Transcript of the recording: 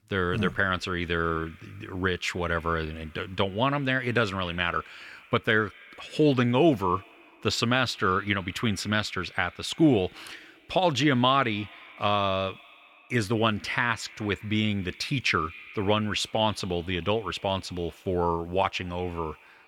their mm. Their parents are either rich, whatever, and they don't want them there, it doesn't really matter, but they're holding over. The semester, you know, between semesters at the school, Paul Giamatti uh, is the one tasked with being the teacher, the one responsible, the adult responsible for watching over